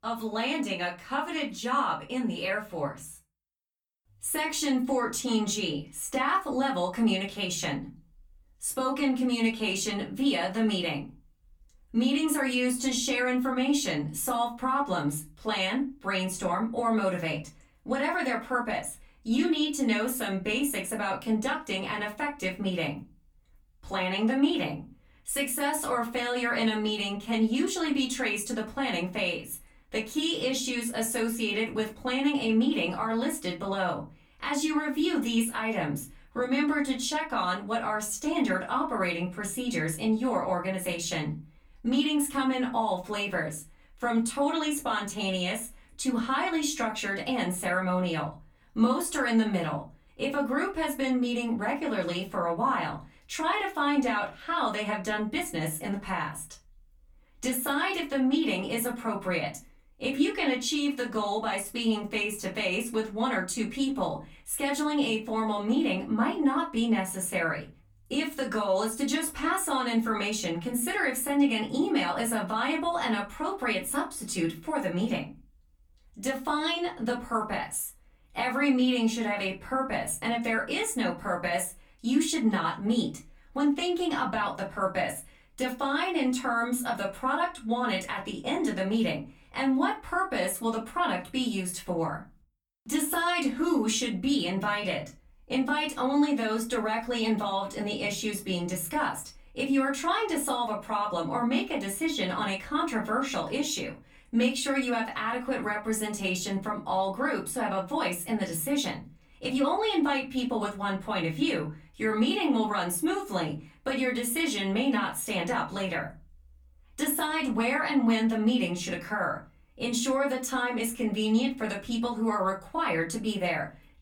of landing a coveted job in the Air Force. Section 14G Staff Level Communication Spoken communication via the meeting. Meetings are used to share information, solve problems, plan, brainstorm, or motivate. Whatever their purpose, you need to know some basics about conducting an effective meeting. Planning the meeting. Success or failure in a meeting can usually be traced to the planning phase. The key issues associated with planning a meeting are listed below. As you review these items, remember to check on what are standard operating procedures in your organization. Meetings come in all flavors, from totally spontaneous to highly structured and ceremonial. Most are in the middle. If a group has been meeting regularly for a while, try to find out how they have done business in the past. Decide if the meeting is appropriate. If you can achieve the goal by speaking face to face with one or two people, scheduling a formal meeting might not be necessary. If the goal is to just pass on information, consider if sending an email is a viable and appropriate substitute for the meeting. Define the purpose. Every meeting should have a purpose, and if there is no purpose, you should not meet. When thinking about the purpose, define in terms of the product wanted at the end of the meeting and what purpose will the product be used for. Decide who should be invited. Invite only those directly involved in the issues being discussed. If you are trying to solve a problem or make a decision on a controversial issue, make sure you have adequate representation from all groups who have a voice in the decision. If you only invite people with one point of view, your meeting will run smoothly, but your decision may not stand up later. Decide where and when the meeting should occur. Ensure the time is convenient for the people who are required to be there.